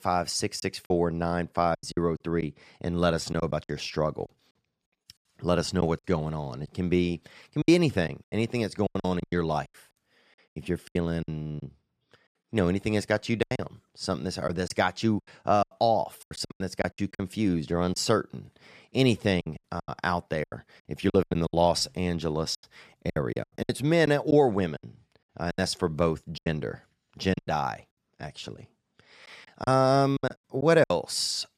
985-664-9503 and let us know about your struggle. let us know what's going on. it can be it can be anything. anything that's going on in your life. if you're feeling, you know, anything that's got you down, something that's, or that's got you uh, off or something that's got you confused or uncertain, anything uh, out there, if you're living in the los angeles area, and it's men or women, uh, and that's for both gender, gender, actually. Um, what else?